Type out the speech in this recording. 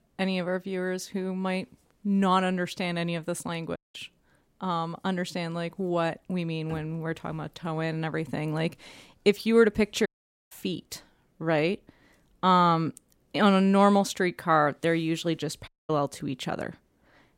any of our viewers who might not understand any of this language um, understand like what we mean no. when we're talking about toe and everything like if you were to picture feet right um, on a normal streetcar they're usually just parallel to each other